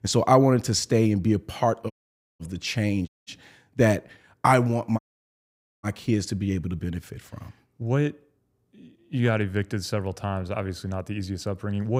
And so, I wanted to stay and be a part of the change that I want my kids to be able to benefit from. What you got evicted several times, obviously, not the easiest upbringing.